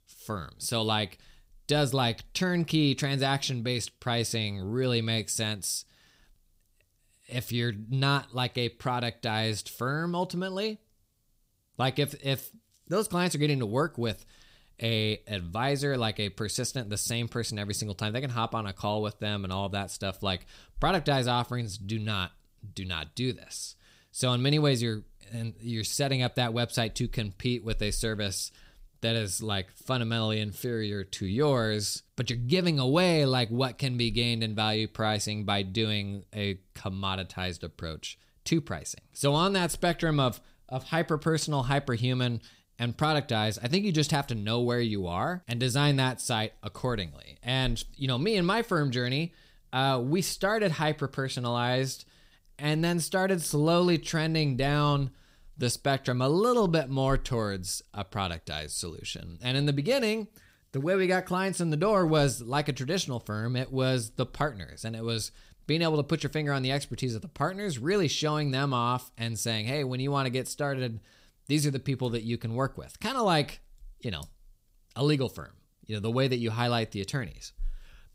firm. So like, does like turnkey transaction based pricing really make sense? if you're not like a productized firm ultimately like if if those clients are getting to work with a advisor like a persistent the same person every single time they can hop on a call with them and all of that stuff like productized offerings do not do not do this so in many ways you're and you're setting up that website to compete with a service that is like fundamentally inferior to yours, but you're giving away like what can be gained in value pricing by doing a commoditized approach to pricing. So, on that spectrum of, of hyper personal, hyper human, and productized, I think you just have to know where you are and design that site accordingly. And, you know, me and my firm journey, uh, we started hyper personalized and then started slowly trending down. The spectrum a little bit more towards a productized solution. And in the beginning, the way we got clients in the door was like a traditional firm, it was the partners. And it was being able to put your finger on the expertise of the partners, really showing them off and saying, hey, when you want to get started, these are the people that you can work with. Kind of like, you know, a legal firm, you know, the way that you highlight the attorneys.